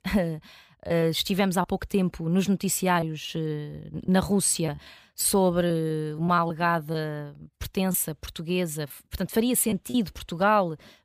Uh, estivemos há pouco tempo nos noticiários uh, na Rússia sobre uma alegada pertença portuguesa portanto faria sentido Portugal